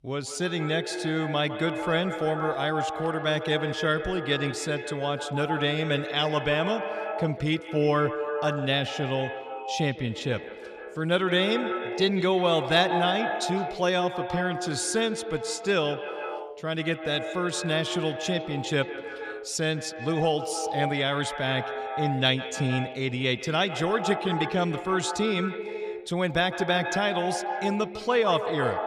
was sitting next to my good friend, former Irish quarterback Evan Sharpley, getting set to watch Notre Dame and Alabama compete for a national championship. For Notre Dame, didn't go well that night. Two playoff appearances since, but still trying to get that first national championship since Lou Holtz and the Irish back in 1988. Tonight Georgia can become the first team to win back-to-back titles in the playoff era